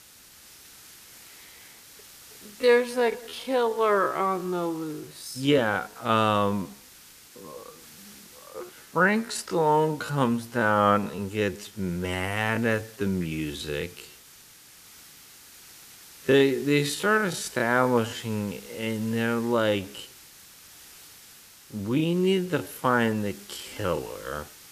There's a killer on the loose. Yeah, um, Frank Stallone comes down and gets mad at the music. They they start establishing, and they're like, "We need to find the killer."